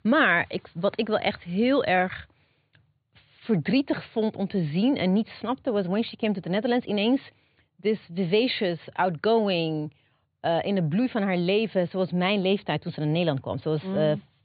Maar ik, wat ik wel echt heel erg verdrietig vond om te zien en niet snapte, was when she came to the Netherlands, ineens, this vivacious, outgoing, uh, in de bloei van haar leven, zoals mijn leeftijd toen ze naar Nederland kwam. Zoals uh, mm.